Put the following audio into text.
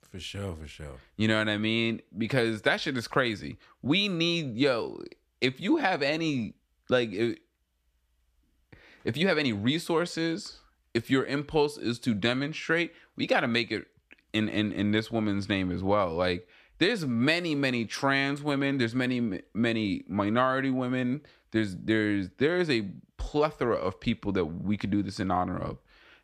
For sure, for sure. You know what I mean? Because that shit is crazy. We need yo, if you have any like if, if you have any resources if your impulse is to demonstrate we got to make it in, in in this woman's name as well like there's many many trans women there's many many minority women there's there's there's a plethora of people that we could do this in honor of